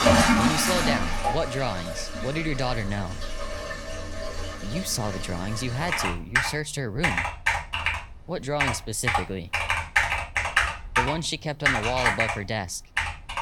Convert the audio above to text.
Bob, can you slow down? What drawings? What did your daughter know? You saw the drawings. You had to. You searched her room. What drawing specifically? The one she kept on the wall above her desk.